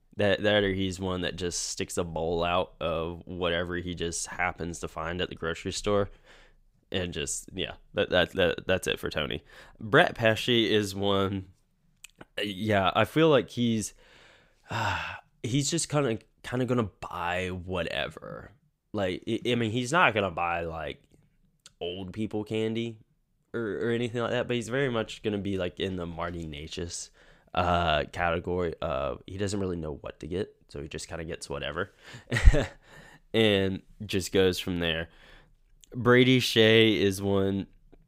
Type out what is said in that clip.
That, that or he's one that just sticks a bowl out of whatever he just happens to find at the grocery store, and just yeah, that that, that that's it for Tony. Brett Pesci is one, yeah. I feel like he's uh, he's just kind of kind of gonna buy whatever. Like I mean, he's not gonna buy like old people candy or, or anything like that. But he's very much gonna be like in the Marty Natchez. Uh, category uh, he doesn't really know what to get so he just kind of gets whatever and just goes from there brady shea is one